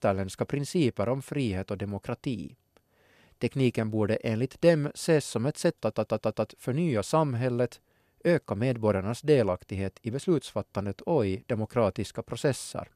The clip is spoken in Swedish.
principer om frihet och demokrati. Tekniken borde enligt dem ses som ett sätt att förnya samhället öka medborgarnas delaktighet i beslutsfattandet och i demokratiska processer.